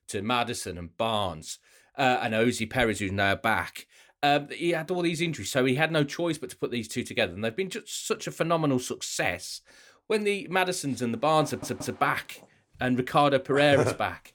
to Madison and Barnes uh, and Ozzy Perez, who's now back. Um, he had all these injuries, so he had no choice but to put these two together. And they've been just such a phenomenal success. When the Madisons and the Barnes are back and Ricardo Pereira's back,